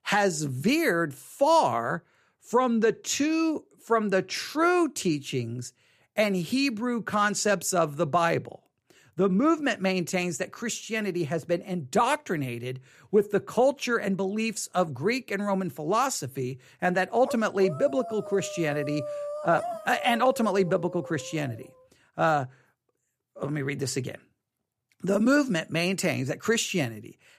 has veered far from the, two, from the true teachings and Hebrew concepts of the Bible. The movement maintains that Christianity has been indoctrinated with the culture and beliefs of Greek and Roman philosophy, and that ultimately, biblical Christianity, uh, and ultimately, biblical Christianity. Uh, let me read this again. The movement maintains that Christianity